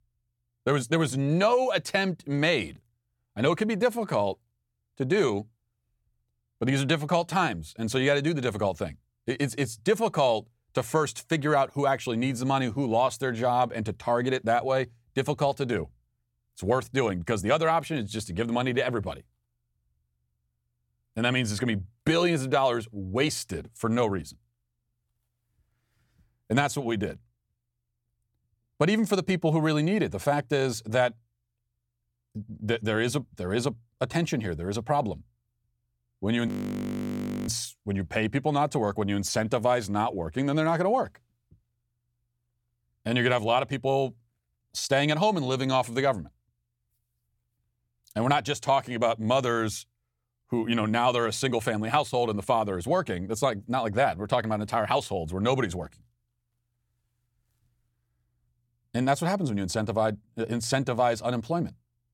There was there was no attempt made. I know it can be difficult to do, but these are difficult times. And so you got to do the difficult thing. It's, it's difficult to first figure out who actually needs the money, who lost their job, and to target it that way. Difficult to do. It's worth doing because the other option is just to give the money to everybody. And that means it's gonna be billions of dollars wasted for no reason and that's what we did. but even for the people who really need it, the fact is that th- there, is a, there is a tension here. there is a problem. When you, ins- when you pay people not to work, when you incentivize not working, then they're not going to work. and you're going to have a lot of people staying at home and living off of the government. and we're not just talking about mothers who, you know, now they're a single family household and the father is working. it's like, not like that. we're talking about entire households where nobody's working. And that's what happens when you incentivize, incentivize unemployment.